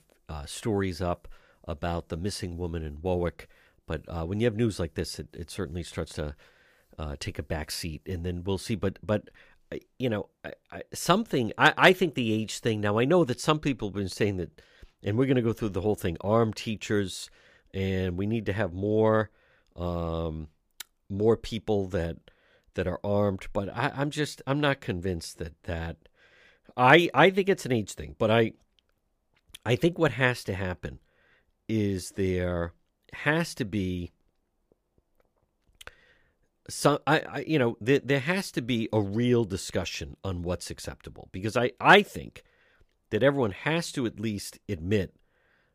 uh, stories up about the missing woman in warwick but uh, when you have news like this it, it certainly starts to uh, take a back seat and then we'll see but but you know I, I, something I, I think the age thing now i know that some people have been saying that and we're going to go through the whole thing arm teachers and we need to have more, um, more people that that are armed. But I, I'm just—I'm not convinced that that. I—I I think it's an age thing. But I, I think what has to happen is there has to be some. I, I you know, there there has to be a real discussion on what's acceptable because i, I think that everyone has to at least admit.